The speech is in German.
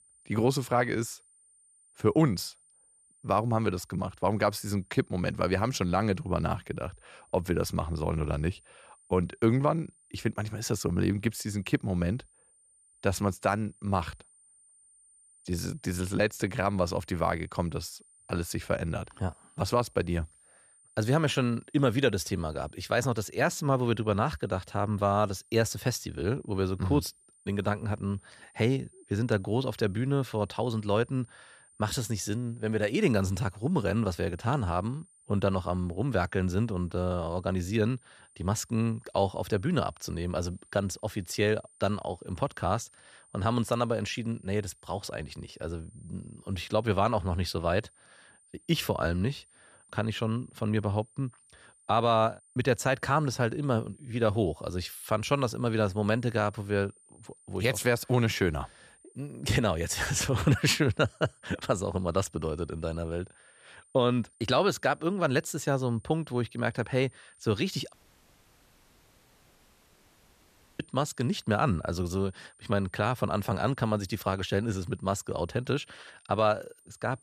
Die große Frage ist für uns, warum haben wir das gemacht? Warum gab es diesen Kippmoment? Weil wir haben schon lange darüber nachgedacht, ob wir das machen sollen oder nicht. Und irgendwann, ich finde, manchmal ist das so im Leben, gibt es diesen Kippmoment, dass man es dann macht. Dieses, dieses letzte Gramm, was auf die Waage kommt, dass alles sich verändert. Ja. Was war es bei dir? Also wir haben ja schon immer wieder das Thema gehabt. Ich weiß noch, das erste Mal, wo wir darüber nachgedacht haben, war das erste Festival, wo wir so kurz mhm. den Gedanken hatten, hey, wir sind da groß auf der Bühne vor tausend Leuten. Macht es nicht Sinn, wenn wir da eh den ganzen Tag rumrennen, was wir ja getan haben, und dann noch am Rumwerkeln sind und äh, organisieren, die Masken auch auf der Bühne abzunehmen, also ganz offiziell dann auch im Podcast und haben uns dann aber entschieden, nee, das braucht es eigentlich nicht. Also, und ich glaube, wir waren auch noch nicht so weit. Ich vor allem nicht, kann ich schon von mir behaupten. Aber mit der Zeit kam das halt immer wieder hoch. Also ich fand schon, dass es immer wieder das Momente gab, wo wir. Wo Jetzt wäre es ohne schöner. Genau, jetzt ist es wunderschön. Was auch immer das bedeutet in deiner Welt. Und ich glaube, es gab irgendwann letztes Jahr so einen Punkt, wo ich gemerkt habe, hey, so richtig mit Maske nicht mehr an. Also, so, ich meine, klar, von Anfang an kann man sich die Frage stellen, ist es mit Maske authentisch? Aber es gab